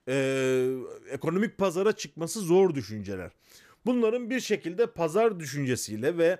e, ekonomik pazara çıkması zor düşünceler. Bunların bir şekilde pazar düşüncesiyle ve